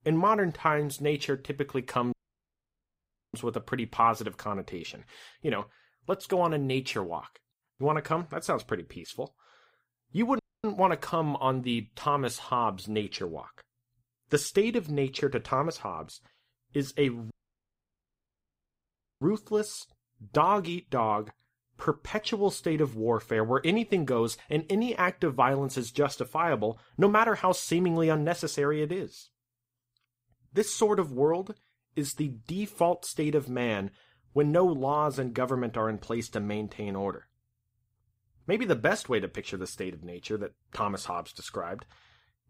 in modern times nature typically comes with a pretty positive connotation. You know, let's go on a nature walk. You want to come? That sounds pretty peaceful. You wouldn't want to come on the Thomas Hobbes nature walk. The state of nature to Thomas Hobbes is a ruthless, Dog eat dog, perpetual state of warfare where anything goes and any act of violence is justifiable, no matter how seemingly unnecessary it is. This sort of world is the default state of man when no laws and government are in place to maintain order. Maybe the best way to picture the state of nature that Thomas Hobbes described